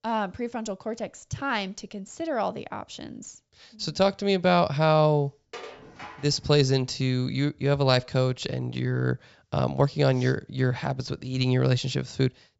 prefrontal cortex time to consider all the options. So, talk to me about how. This plays into you. You have a life coach and you're um, working on your your habits with eating, your relationship with food.